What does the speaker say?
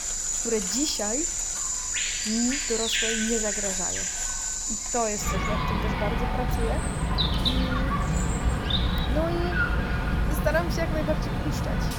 które dzisiaj mi dorosłej nie zagrażają. I to jest coś, nad czym też bardzo pracuję. No i staram się jak najbardziej puszczać